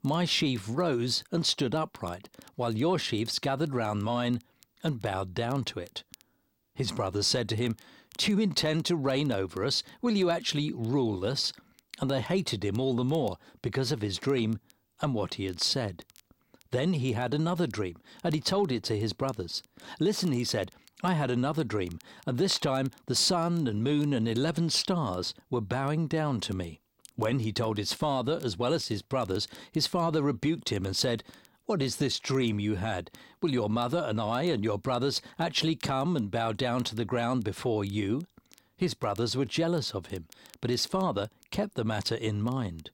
my sheaf rose and stood upright while your sheaves gathered round mine and bowed down to it. His brothers said to him, Do you intend to reign over us? Will you actually rule us? And they hated him all the more because of his dream and what he had said. Then he had another dream and he told it to his brothers. Listen, he said. I had another dream, and this time the sun and moon and eleven stars were bowing down to me. When he told his father as well as his brothers, his father rebuked him and said, What is this dream you had? Will your mother and I and your brothers actually come and bow down to the ground before you? His brothers were jealous of him, but his father kept the matter in mind.